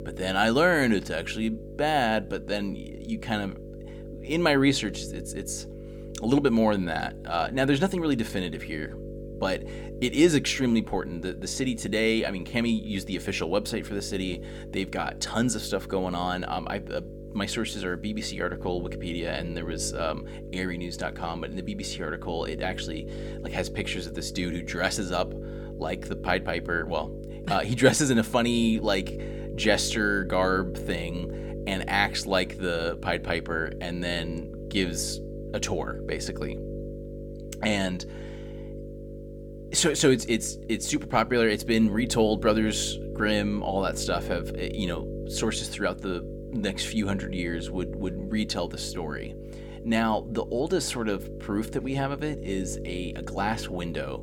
but then I learned it's actually bad but then you kind of in my research it's it's a little bit more than that. Uh, now, there's nothing really definitive here, but it is extremely important. the The city today. I mean, Cami used the official website for the city. They've got tons of stuff going on. Um, I uh, my sources are a BBC article, Wikipedia, and there was um, AiryNews.com. But in the BBC article, it actually like has pictures of this dude who dresses up like the Pied Piper. Well, uh, he dresses in a funny like gesture garb thing and acts like the Pied Piper, and then gives. A tour, basically, and so so it's it's it's super popular. It's been retold. Brothers Grimm, all that stuff have you know sources throughout the next few hundred years would would retell the story. Now, the oldest sort of proof that we have of it is a, a glass window